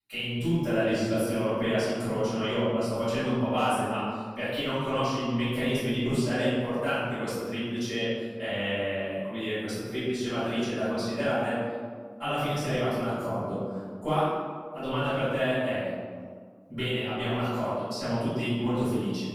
che in tutta la legislazione europea si incrociano, io la sto facendo un po' base, ma per chi non conosce i meccanismi di Bruxelles è importante questa triplice, eh, come dire, questa triplice matrice da considerare, alla fine si è arrivato a un accordo. Qua la domanda per te è... Bene, abbiamo un accordo, siamo tutti molto felici.